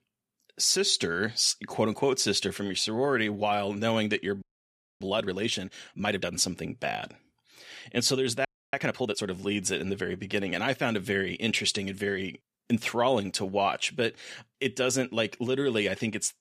sister quote-unquote sister from your sorority while knowing that your blood relation might have done something bad and so there's that kind of pull that sort of leads it in the very beginning and i found it very interesting and very enthralling to watch but it doesn't like literally i think it's